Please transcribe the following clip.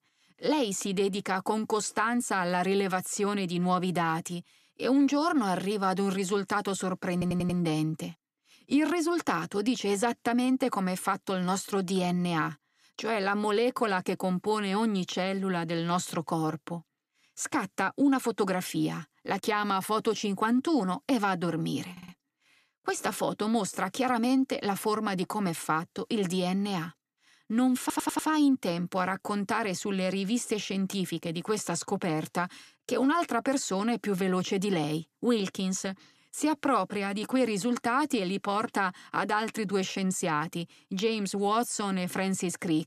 Lei si dedica con costanza alla rilevazione di nuovi dati e un giorno arriva ad un risultato sorprendente. Il risultato dice esattamente come è fatto il nostro DNA, cioè la molecola che compone ogni cellula del nostro corpo. Scatta una fotografia, la chiama Foto 51 e va a dormire. Questa foto mostra chiaramente la forma di come è fatto il DNA. Non fa in tempo a raccontare sulle riviste scientifiche di questa scoperta che un'altra persona è più veloce di lei. Wilkins si appropria di quei risultati e li porta ad altri due scienziati, James Watson e Francis